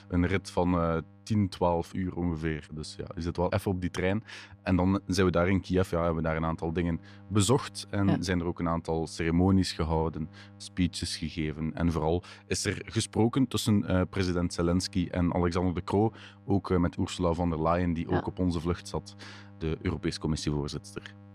een rit van. Uh, Tien, twaalf uur ongeveer. Dus ja, je zit wel even op die trein. En dan zijn we daar in Kiev, ja, hebben we daar een aantal dingen bezocht. En ja. zijn er ook een aantal ceremonies gehouden, speeches gegeven. En vooral is er gesproken tussen uh, president Zelensky en Alexander De Croo. Ook uh, met Ursula von der Leyen, die ja. ook op onze vlucht zat. De Europese Commissievoorzitter.